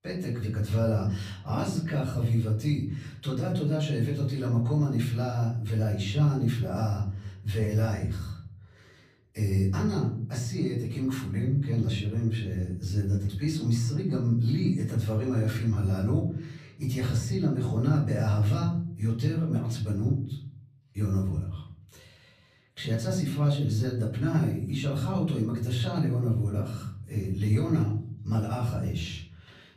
פתק וכתבה לה, אז חביבתי, תודה תודה שהבאת אותי למקום הנפלא ולאישה הנפלאה ואלייך. אנא עשי העתקים כפולים, כן, לשירים שזלדה תדפיס, ומסרי גם לי את הדברים היפים הללו. התייחסי למכונה באהבה יותר מעצבנות, יונה וולך. כשיצא ספרה של זלדה פנאי, היא שלחה אותו עם הקדשה ליונה וולך, ליונה, מלאך האש.